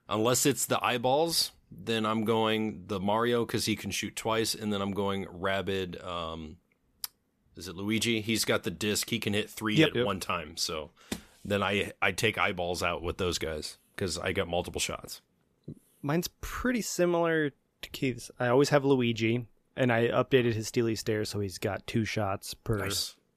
Unless it's the eyeballs, then I'm going the Mario because he can shoot twice. And then I'm going Rabid. Um, is it Luigi? He's got the disc. He can hit three yep, at yep. one time. So, then I, I take eyeballs out with those guys because I got multiple shots mine's pretty similar to keith's i always have luigi and i updated his steely stare so he's got two shots per nice.